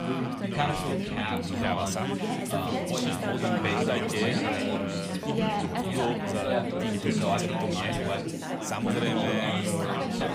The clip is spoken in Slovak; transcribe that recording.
a vyhráva sa. A hod, hádajte, kto za týmto konceptom je. Samozrejme,